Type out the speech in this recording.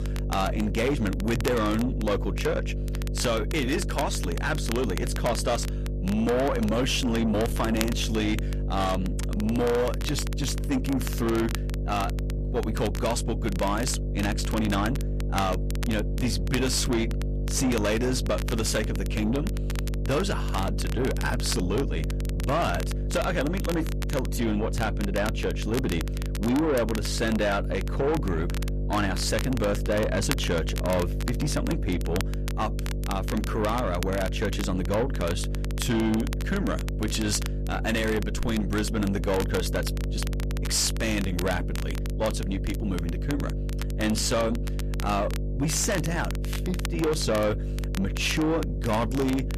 uh, engagement with their own local church. So it is costly, absolutely. It's cost us more emotionally, more financially, um, more just just thinking through uh, what we call gospel goodbyes in Acts twenty nine. Uh, you know these bittersweet see you later's, but for the sake of the kingdom, those are hard to do, absolutely. But so okay, let me let me tell it to you. and what's happened at our church, Liberty, we were able to send out a core group on our second birthday as a church of fifty something people up. Uh, from Carrara, where our church is on the Gold Coast, to Coomera, which is uh, an area between Brisbane and the Gold Coast that's just expanding rapidly. Lots of new people moving to Coomera. And so uh, we sent out 50 or so mature, godly,